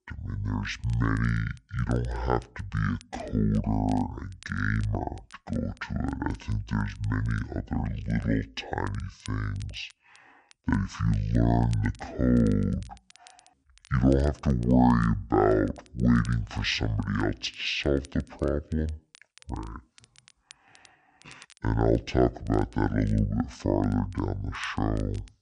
I mean, there's many. You don't have to be a coder and a gamer to go to it. I think there's many other little tiny things that, if you learn the code, you don't have to worry about waiting for somebody else to solve the problem. Right. And I'll talk about that a little bit farther down the show.